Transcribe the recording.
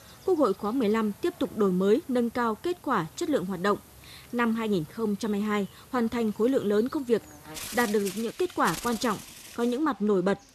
Quốc hội khóa 15 tiếp tục đổi mới, nâng cao kết quả chất lượng hoạt động. Năm 2022, hoàn thành khối lượng lớn công việc, đạt được những kết quả quan trọng, có những mặt nổi bật,